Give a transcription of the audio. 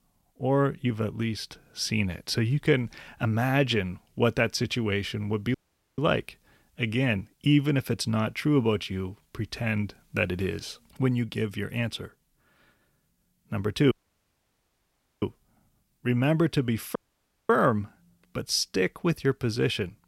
or you've at least seen it. So you can imagine what that situation would be like. Again, even if it's not true about you, pretend that it is when you give your answer. Number two, remember to be firm, but stick with your position